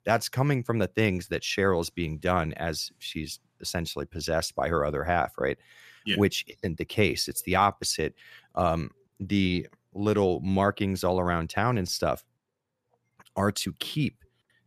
that's coming from the things that Cheryl's being done as she's essentially possessed by her other half, right? Yeah. Which isn't the case. It's the opposite. Um, the little markings all around town and stuff are to keep